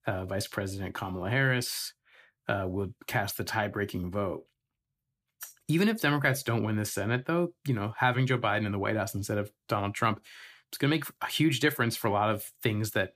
uh, vice president kamala harris uh, will cast the tie-breaking vote even if democrats don't win the senate though you know having joe biden in the white house instead of donald trump it's going to make a huge difference for a lot of things that